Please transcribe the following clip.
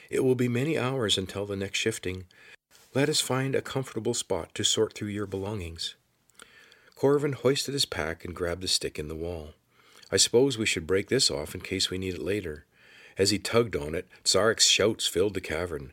It will be many hours until the next shifting. Let us find a comfortable spot to sort through your belongings. Corvin hoisted his pack and grabbed the stick in the wall. I suppose we should break this off in case we need it later. As he tugged on it, Zarek's shouts filled the cavern.